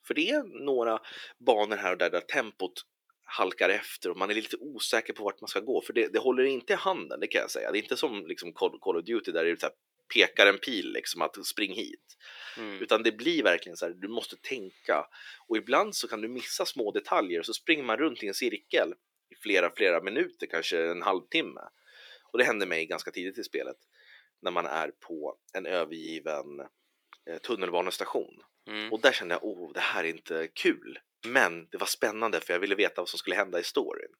för det är några banor här och där där tempot halkar efter och man är lite osäker på vart man ska gå. För det, det håller inte i handen, det kan jag säga. Det är inte som liksom Call, Call of Duty där det är så här, pekar en pil, liksom att spring hit. Mm. Utan det blir verkligen så här, du måste tänka. Och ibland så kan du missa små detaljer och så springer man runt i en cirkel i flera, flera minuter, kanske en halvtimme. Och det hände mig ganska tidigt i spelet. När man är på en övergiven eh, tunnelbanestation. Mm. Och där kände jag, oh, det här är inte kul. Men det var spännande för jag ville veta vad som skulle hända i storyn.